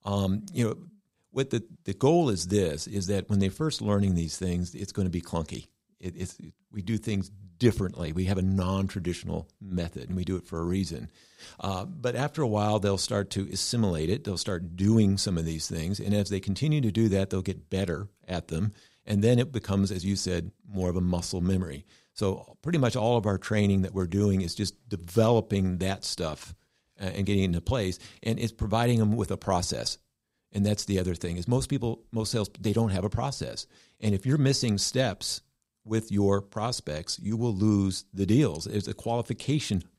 Um, you know, what the, the goal is this is that when they're first learning these things, it's going to be clunky. It, it's, we do things differently. We have a non-traditional method, and we do it for a reason. Uh, but after a while, they'll start to assimilate it. They'll start doing some of these things. and as they continue to do that, they'll get better at them. And then it becomes, as you said, more of a muscle memory. So pretty much all of our training that we're doing is just developing that stuff and getting into place and it's providing them with a process. And that's the other thing is most people most sales they don't have a process. And if you're missing steps with your prospects, you will lose the deals. It's a qualification